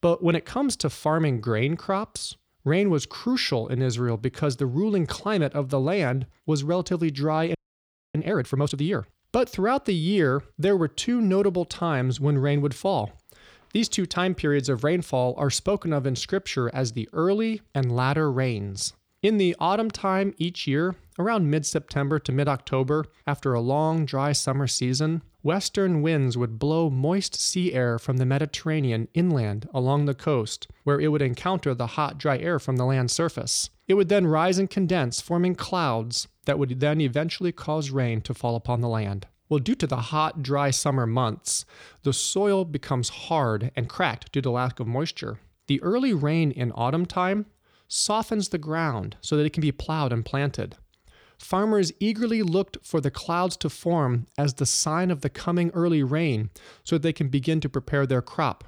But when it comes to farming grain crops, rain was crucial in Israel because the ruling climate of the land was relatively dry and arid for most of the year. But throughout the year, there were two notable times when rain would fall. These two time periods of rainfall are spoken of in Scripture as the early and latter rains. In the autumn time each year, around mid September to mid October, after a long, dry summer season, western winds would blow moist sea air from the Mediterranean inland along the coast, where it would encounter the hot, dry air from the land surface. It would then rise and condense, forming clouds that would then eventually cause rain to fall upon the land. Well, due to the hot, dry summer months, the soil becomes hard and cracked due to lack of moisture. The early rain in autumn time softens the ground so that it can be ploughed and planted farmers eagerly looked for the clouds to form as the sign of the coming early rain so that they can begin to prepare their crop